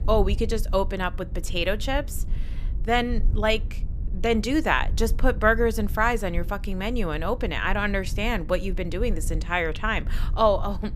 oh we could just open up with potato chips then like then do that just put burgers and fries on your fucking menu and open it i don't understand what you've been doing this entire time oh